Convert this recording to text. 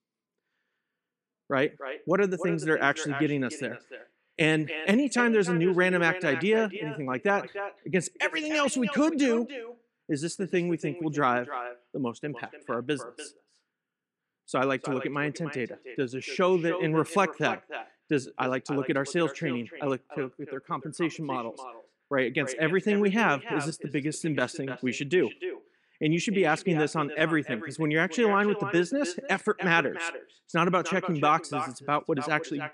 Right? What are the things that are actually getting us there? And anytime there's a new random act idea, anything like that, against everything else we could do, is this the thing we think will drive the most impact for our business? So I like to look at my intent data. Does it show that and reflect that? Does, I like to look at our sales training. I like to look at their compensation models. Right, against everything we have, is this the biggest and best thing we should do? And you should be asking this on everything, because when you're actually aligned with the business, effort matters. It's not about checking boxes, it's about what is actually